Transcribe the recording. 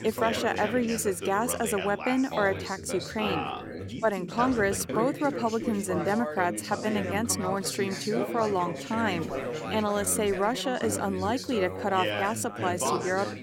if Russia ever uses gas as a weapon or attacks Ukraine. But in Congress, both Republicans and Democrats have been against Nord Stream 2 for a long time. Analysts say Russia is unlikely to cut off gas supplies to Europe